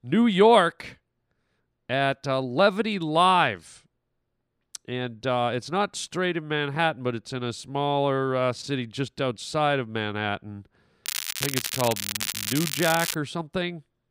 New York at uh, Levity Live. And uh, it's not straight in Manhattan, but it's in a smaller uh, city just outside of Manhattan. I think it's called New Jack or something.